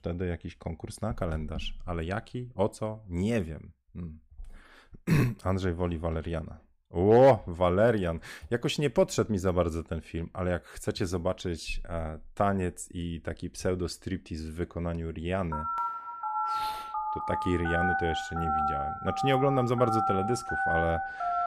jakiś konkurs na kalendarz. Ale jaki? O co? Nie wiem. Andrzej woli Waleriana. Ło, Walerian. Jakoś nie podszedł mi za bardzo ten film, ale jak chcecie zobaczyć e, taniec i taki pseudo striptis w wykonaniu Ryany. To takiej Ryany to jeszcze nie widziałem. Znaczy, nie oglądam za bardzo teledysków, ale.